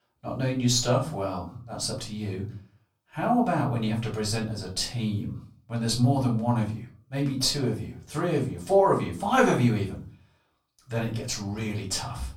Not knowing your stuff? Well, that's up to you. How about when you have to present as a team? When there's more than one of you. Maybe two of you, three of you, four of you, five of you even. Then it gets really tough.